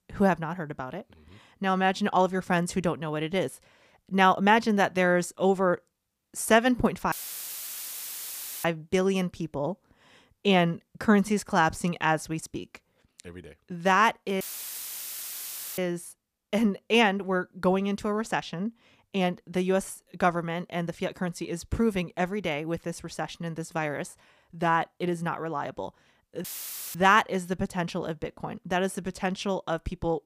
who have not heard about it mm-hmm. now imagine all of your friends who don't know what it is now imagine that there's over 7.5 billion people and currencies collapsing as we speak. Every day. That is and and we're going into a recession and the US government and the fiat currency is proving every day with this recession and this virus that it is not reliable. That is the potential of Bitcoin. That is the potential of people